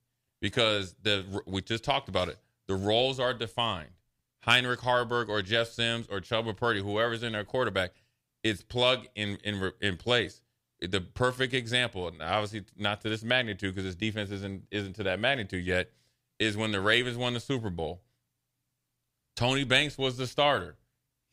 because the, we just talked about it. The roles are defined. Heinrich Harburg or Jeff Sims or Chuba Purdy, whoever's in their quarterback, is plugged in, in, in place. The perfect example, and obviously not to this magnitude because his defense isn't isn't to that magnitude yet, is when the Ravens won the Super Bowl. Tony Banks was the starter.